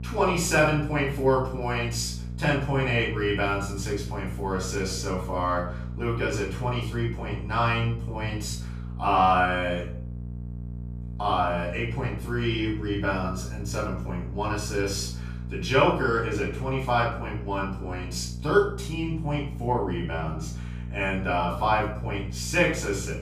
27.4 points, 10.8 rebounds, and 6.4 assists so far. Luca's at 23.9 points, uh, uh, 8.3 rebounds and 7.1 assists. The Joker is at 25.1 points, 13.4 rebounds, and uh, 5.6